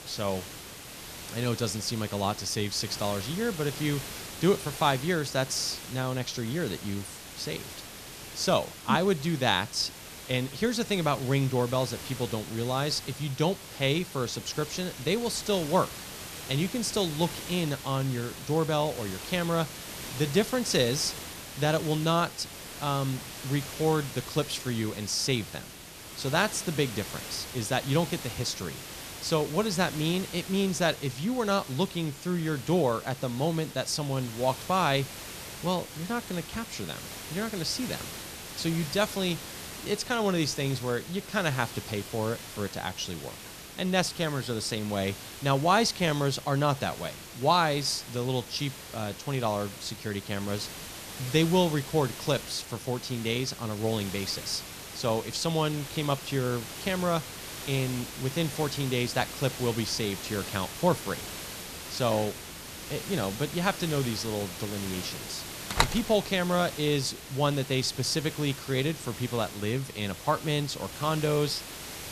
So I know it doesn't seem like a lot to save $6 a year, but if you do it for five years, that's now an extra year that you've saved. So I would do that. And here's the thing about ring doorbells that people don't realize. If you don't pay for a subscription, they will still work and you can still look in on your doorbell or your camera. The difference is that it will not um, record the clips for you and save them. So that's the big difference is that you don't get the history. So, what does that mean? It means that if you were not looking through your door at the moment that someone walked by, well, you're not going to capture them, you're not going to see them. So, you definitely it's kind of one of these things where you kind of have to pay for it for it to actually work and nest cameras are the same way now wise cameras are not that way wise the little cheap uh, $20 security cameras they will record clips for 14 days on a rolling basis so if someone came up to your camera in within 14 days that clip will be saved to your account for free so sure. it, you know but you have to know these little delineations the peephole camera is one that they specifically created for people that live in apartments or condos.